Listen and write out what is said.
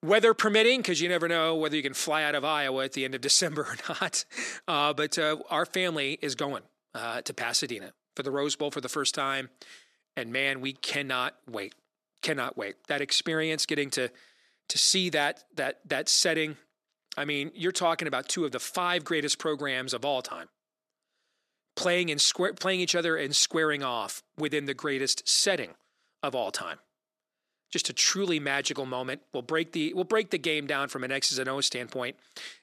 weather permitting because you never know whether you can fly out of iowa at the end of december or not uh, but uh, our family is going uh, to pasadena for the rose bowl for the first time and man we cannot wait cannot wait that experience getting to to see that that that setting, I mean, you're talking about two of the five greatest programs of all time, playing square, playing each other and squaring off within the greatest setting of all time. Just a truly magical moment. We'll break the we'll break the game down from an X's and O's standpoint